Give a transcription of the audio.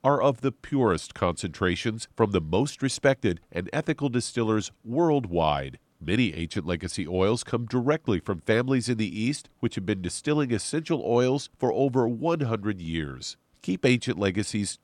are of the purest concentrations from the most respected and ethical distillers worldwide. Many Ancient Legacy oils come directly from families in the East which have been distilling essential oils for over 100 years. Keep Ancient Legacy's